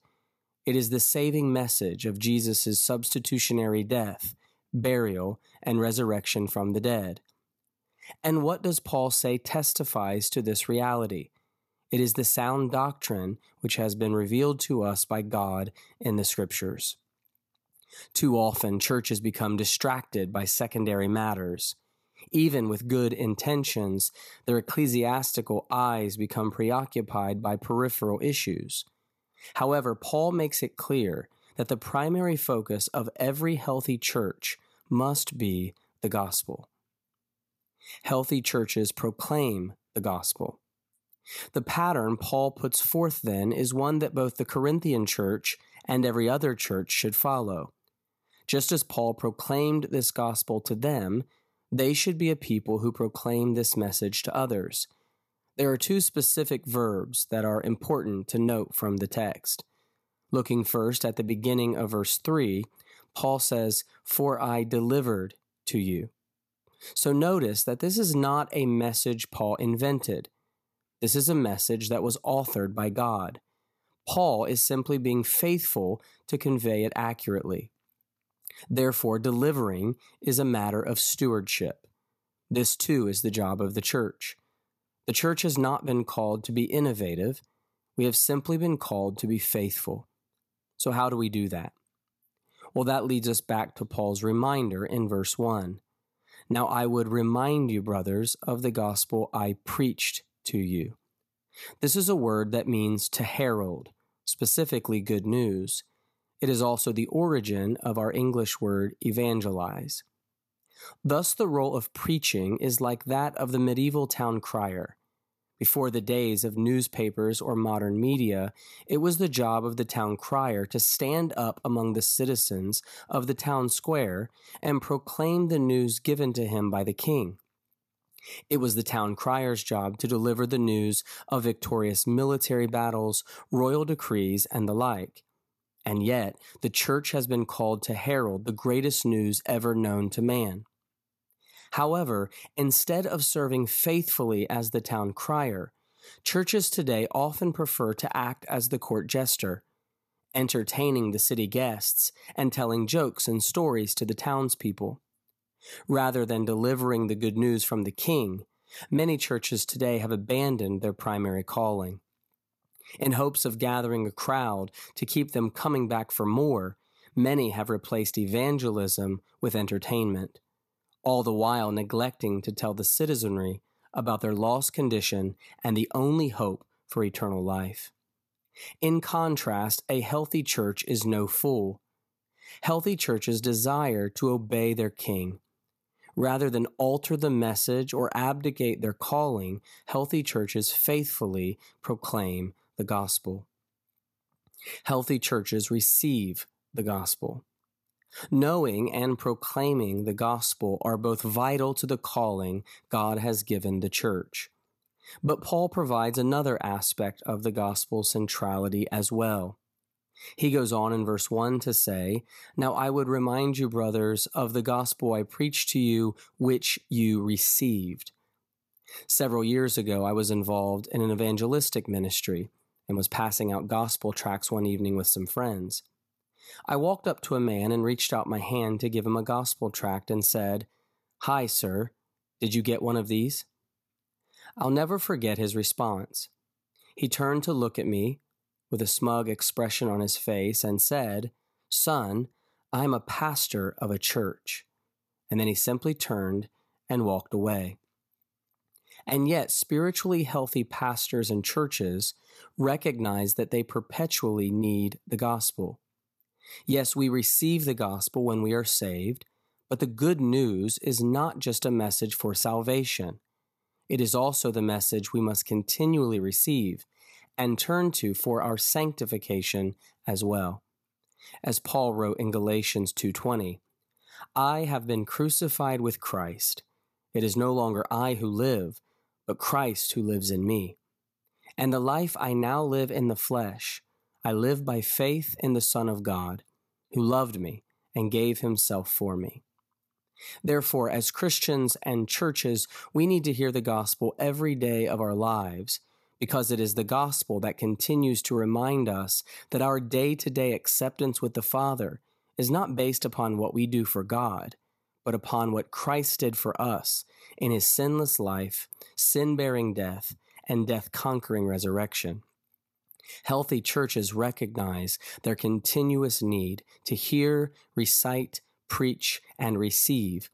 It is the saving message of Jesus' substitutionary death, burial, and resurrection from the dead. And what does Paul say testifies to this reality? It is the sound doctrine which has been revealed to us by God in the Scriptures. Too often, churches become distracted by secondary matters. Even with good intentions, their ecclesiastical eyes become preoccupied by peripheral issues. However, Paul makes it clear that the primary focus of every healthy church must be the gospel. Healthy churches proclaim the gospel. The pattern Paul puts forth then is one that both the Corinthian church and every other church should follow. Just as Paul proclaimed this gospel to them, they should be a people who proclaim this message to others. There are two specific verbs that are important to note from the text. Looking first at the beginning of verse 3, Paul says, For I delivered to you. So notice that this is not a message Paul invented. This is a message that was authored by God. Paul is simply being faithful to convey it accurately. Therefore, delivering is a matter of stewardship. This, too, is the job of the church. The church has not been called to be innovative. We have simply been called to be faithful. So, how do we do that? Well, that leads us back to Paul's reminder in verse 1. Now, I would remind you, brothers, of the gospel I preached to you. This is a word that means to herald, specifically good news. It is also the origin of our English word evangelize. Thus, the role of preaching is like that of the medieval town crier. Before the days of newspapers or modern media, it was the job of the town crier to stand up among the citizens of the town square and proclaim the news given to him by the king. It was the town crier's job to deliver the news of victorious military battles, royal decrees, and the like. And yet, the church has been called to herald the greatest news ever known to man. However, instead of serving faithfully as the town crier, churches today often prefer to act as the court jester, entertaining the city guests and telling jokes and stories to the townspeople. Rather than delivering the good news from the king, many churches today have abandoned their primary calling. In hopes of gathering a crowd to keep them coming back for more, many have replaced evangelism with entertainment, all the while neglecting to tell the citizenry about their lost condition and the only hope for eternal life. In contrast, a healthy church is no fool. Healthy churches desire to obey their king. Rather than alter the message or abdicate their calling, healthy churches faithfully proclaim. The gospel. Healthy churches receive the gospel. Knowing and proclaiming the gospel are both vital to the calling God has given the church. But Paul provides another aspect of the gospel centrality as well. He goes on in verse one to say, "Now I would remind you, brothers, of the gospel I preached to you, which you received." Several years ago, I was involved in an evangelistic ministry and was passing out gospel tracts one evening with some friends i walked up to a man and reached out my hand to give him a gospel tract and said hi sir did you get one of these i'll never forget his response he turned to look at me with a smug expression on his face and said son i'm a pastor of a church and then he simply turned and walked away and yet spiritually healthy pastors and churches recognize that they perpetually need the gospel. Yes, we receive the gospel when we are saved, but the good news is not just a message for salvation. It is also the message we must continually receive and turn to for our sanctification as well. As Paul wrote in Galatians 2:20, I have been crucified with Christ; it is no longer I who live, But Christ who lives in me. And the life I now live in the flesh, I live by faith in the Son of God, who loved me and gave himself for me. Therefore, as Christians and churches, we need to hear the gospel every day of our lives, because it is the gospel that continues to remind us that our day to day acceptance with the Father is not based upon what we do for God. But upon what Christ did for us in his sinless life, sin bearing death, and death conquering resurrection. Healthy churches recognize their continuous need to hear, recite, preach, and receive